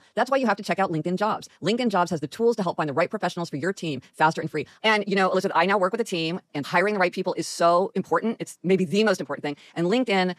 That's why you have to check out LinkedIn Jobs. LinkedIn Jobs has the tools to help find the right professionals for your team faster and free. And, you know, Elizabeth, I now work with a team. And hiring the right people is so important. It's maybe the most important thing. And LinkedIn